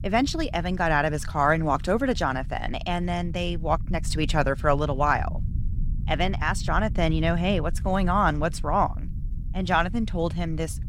Eventually, Evan got out of his car and walked over to Jonathan, and then they walked next to each other for a little while. Evan asked Jonathan, you know, hey, what's going on? What's wrong? And Jonathan told him this